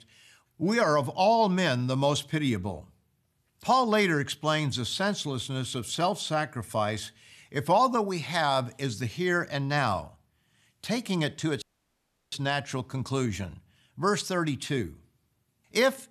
we are of all men the most pitiable. Paul later explains the senselessness of self sacrifice if all that we have is the here and now. Taking it to its natural conclusion. Verse 32 If,